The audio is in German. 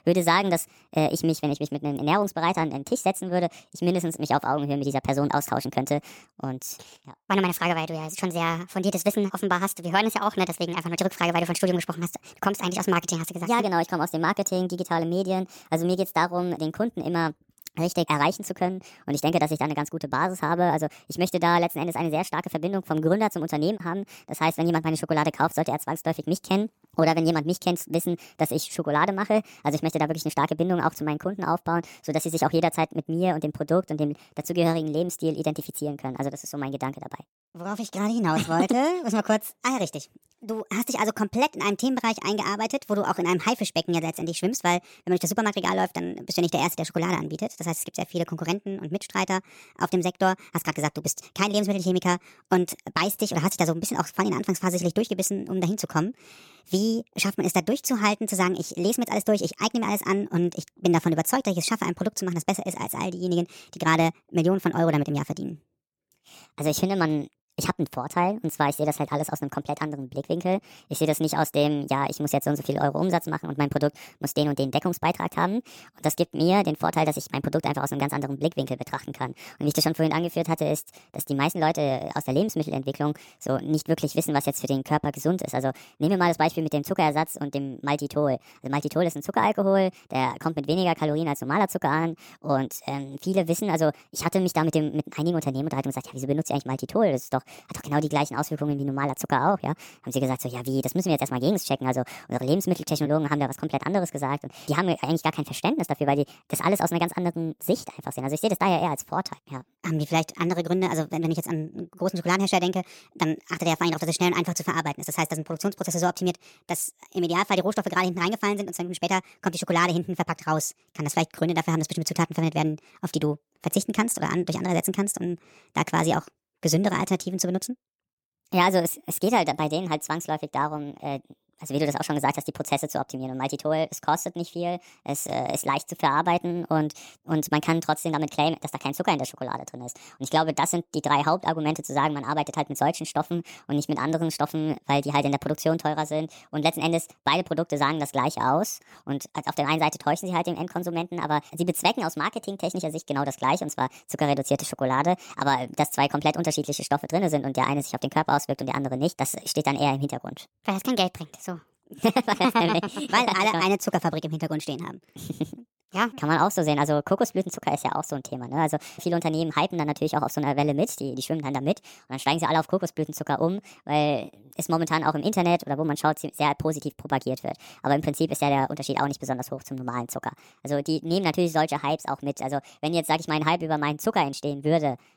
würde sagen, dass äh, ich mich, wenn ich mich mit einem Ernährungsberater an den Tisch setzen würde, ich mindestens mich auf Augenhöhe mit dieser Person austauschen könnte. Und ja. War nur meine Frage, weil du ja schon sehr fundiertes Wissen offenbar hast. Wir hören es ja auch, ne? Deswegen einfach nur die Rückfrage, weil du von Studium gesprochen hast. Du kommst eigentlich aus dem Marketing, hast du gesagt. Ja, genau, ich komme aus dem Marketing, digitale Medien. Also mir geht es darum, den Kunden immer richtig erreichen zu können. Und ich denke, dass ich da eine ganz gute Basis habe. Also ich möchte da letzten Endes eine sehr starke Verbindung vom Gründer zum Unternehmen haben. Das heißt, wenn jemand meine Schokolade kauft, sollte er zwangsläufig mich kennen oder wenn jemand mich kennt, wissen, dass ich Schokolade mache. Also ich möchte da wirklich eine starke Bindung auch zu meinen Kunden aufbauen, so dass sie sich auch jederzeit mit mir und dem Produkt und dem dazugehörigen Lebensstil identifizieren können. Also das ist so mein Gedanke dabei. Worauf ich gerade hinaus wollte, muss man kurz, ah ja, richtig. Du hast dich also komplett in einem Themenbereich eingearbeitet, wo du auch in einem Haifischbecken ja letztendlich schwimmst, weil wenn man durch das Supermarktregal läuft, dann bist du nicht der Erste, der Schokolade anbietet. Das heißt, es gibt sehr viele Konkurrenten und Mitstreiter auf dem Sektor. Hast gerade gesagt, du bist kein Lebensmittelchemiker und beißt dich oder hast dich da so ein bisschen auch vor allem in der Anfangsphase sicherlich durchgebissen, um dahin zu kommen. Wie schafft man es, da durchzuhalten, zu sagen, ich lese mir jetzt alles durch, ich eigne mir alles an und ich bin davon überzeugt, dass ich es schaffe, ein Produkt zu machen, das besser ist als all diejenigen, die gerade Millionen von Euro damit im Jahr verdienen? Also ich finde, man, ich habe einen Vorteil und zwar, ich sehe das halt alles aus einem komplett anderen Blickwinkel. Ich sehe das nicht aus dem, ja, ich muss jetzt so und so viel Euro Umsatz machen und mein Produkt muss den und den Deckungsbeitrag haben. Und das gibt mir den Vorteil, dass ich mein Produkt einfach aus einem ganz anderen Blickwinkel betrachten kann. Und wie ich das schon vorhin angeführt hatte, ist, dass die meisten Leute aus der Lebensmittelentwicklung so nicht wirklich wissen, was jetzt für den Körper gesund ist. Also nehmen wir mal das Beispiel mit dem Zuckerersatz und dem Maltitol. Also Maltitol ist ein Zuckeralkohol, der kommt mit weniger Kalorien als normaler Zucker an. Und ähm, viele wissen, also ich hatte mich da mit dem mit einigen Unternehmen unterhalten sagt ja, wieso benutzt ihr eigentlich Maltitol? Das ist doch hat doch genau die gleichen Auswirkungen wie normaler Zucker auch, ja? Haben sie gesagt so, ja, wie, das müssen wir jetzt erstmal checken also unsere Lebensmitteltechnologen haben da was komplett anderes gesagt und die haben eigentlich gar kein Verständnis dafür, weil die das alles aus einer ganz anderen Sicht einfach sehen. Also ich sehe das daher eher als Vorteil, ja. Haben die vielleicht andere Gründe? Also, wenn, wenn ich jetzt an einen großen Schokoladenhersteller denke, dann achtet er ja vor allem darauf, dass es schnell und einfach zu verarbeiten ist. Das heißt, da sind Produktionsprozesse so optimiert, dass im Idealfall die Rohstoffe gerade hinten reingefallen sind und zwei Minuten später kommt die Schokolade hinten verpackt raus. Kann das vielleicht Gründe dafür haben, dass bestimmte Zutaten verwendet werden, auf die du verzichten kannst oder an durch andere ersetzen kannst, um da quasi auch gesündere Alternativen zu benutzen? Ja, also es, es geht halt bei denen halt zwangsläufig darum, äh, also wie du das auch schon gesagt hast, die Prozesse zu optimieren. Und Multitool, es kostet nicht viel, es äh, ist leicht zu verarbeiten und... Und man kann trotzdem damit claimen, dass da kein Zucker in der Schokolade drin ist. Und ich glaube, das sind die drei Hauptargumente zu sagen, man arbeitet halt mit solchen Stoffen und nicht mit anderen Stoffen, weil die halt in der Produktion teurer sind. Und letzten Endes, beide Produkte sagen das gleiche aus. Und auf der einen Seite täuschen sie halt den Endkonsumenten, aber sie bezwecken aus marketingtechnischer Sicht genau das Gleiche, und zwar zuckerreduzierte Schokolade. Aber dass zwei komplett unterschiedliche Stoffe drinnen sind und der eine sich auf den Körper auswirkt und der andere nicht, das steht dann eher im Hintergrund. Weil das kein Geld bringt, so. Weil, Geld. Weil alle eine Zuckerfabrik im Hintergrund stehen haben. Ja. Kann man auch so sehen. Also Kokosblütenzucker ist ja auch so ein Thema. Ne? Also viele Unternehmen hypen dann natürlich auch auf so einer Welle mit, die, die schwimmen dann da mit. Und dann steigen sie alle auf Kokosblütenzucker um, weil es momentan auch im Internet oder wo man schaut, sehr positiv propagiert wird. Aber im Prinzip ist ja der Unterschied auch nicht besonders hoch zum normalen Zucker. Also die nehmen natürlich solche Hypes auch mit. Also, wenn jetzt, sage ich, mein Hype über meinen Zucker entstehen würde,